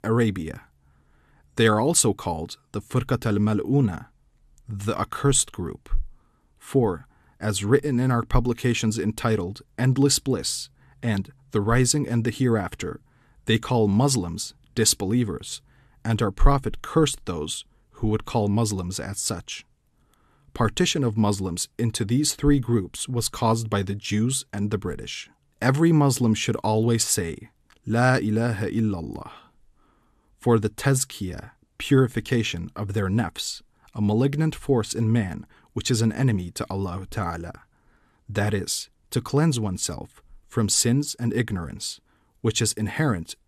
Arabia. They are also called the Furqat al Mal'una, the accursed group, for, as written in our publications entitled Endless Bliss and The Rising and the Hereafter, they call Muslims disbelievers, and our Prophet cursed those. Who would call Muslims as such? Partition of Muslims into these three groups was caused by the Jews and the British. Every Muslim should always say, La ilaha illallah, for the tazkiyah, purification of their nafs, a malignant force in man which is an enemy to Allah Ta'ala, that is, to cleanse oneself from sins and ignorance, which is inherent